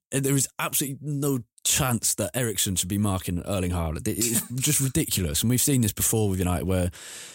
there is absolutely no chance that Eriksson should be marking erling harland it is just ridiculous and we've seen this before with united where